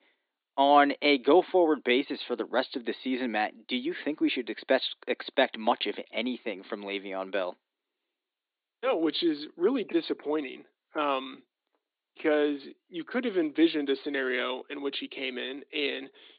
on a go-forward basis for the rest of the season. Matt, do you think we should expect expect much of anything from Le'Veon Bell? No, which is really disappointing. Um, because you could have envisioned a scenario in which he came in and